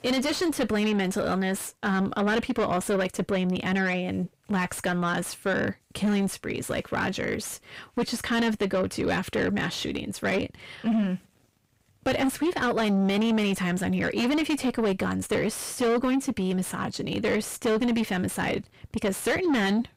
in addition to blaming mental illness, um, a lot of people also like to blame the NRA and lax gun laws for killing sprees like Rogers, which is kind of the go to after mass shootings, right? Mm-hmm. But as we've outlined many, many times on here, even if you take away guns, there is still going to be misogyny. There is still going to be femicide because certain men,